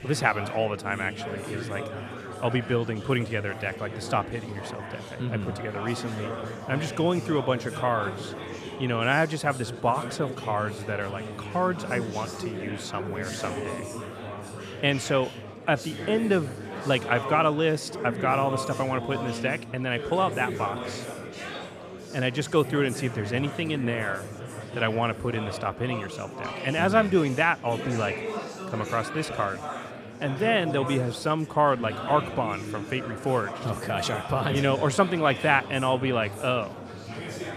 this happens all the time actually. Is like, I'll be building, putting together a deck, like the Stop Hitting Yourself deck I, mm-hmm. I put together recently. And I'm just going through a bunch of cards, you know, and I just have this box of cards that are like cards I want to use somewhere someday. Yeah. And so at the end of, like, I've got a list, I've got all the stuff I want to put in this deck. And then I pull out that box and I just go through it and see if there's anything in there that I want to put in the Stop Hitting Yourself deck. And mm-hmm. as I'm doing that, I'll be like, come across this card and then there'll be some card like arc bond from fate reforged oh gosh arc bond you know or something like that and i'll be like oh